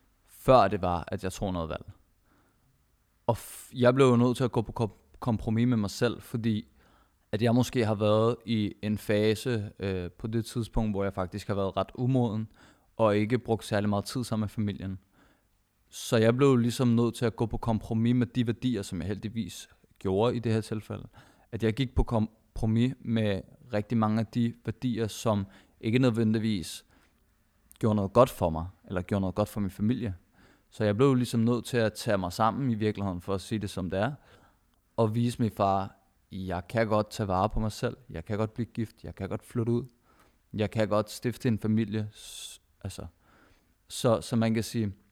før det var, at jeg troede noget valg. Og f- jeg blev jo nødt til at gå på kompromis med mig selv, fordi at jeg måske har været i en fase øh, på det tidspunkt, hvor jeg faktisk har været ret umoden og ikke brugt særlig meget tid sammen med familien. Så jeg blev ligesom nødt til at gå på kompromis med de værdier, som jeg heldigvis gjorde i det her tilfælde. At jeg gik på kompromis med rigtig mange af de værdier, som ikke nødvendigvis gjorde noget godt for mig, eller gjorde noget godt for min familie. Så jeg blev ligesom nødt til at tage mig sammen i virkeligheden, for at se det som det er, og vise min far, jeg kan godt tage vare på mig selv, jeg kan godt blive gift, jeg kan godt flytte ud, jeg kan godt stifte en familie. Altså, så, så man kan sige,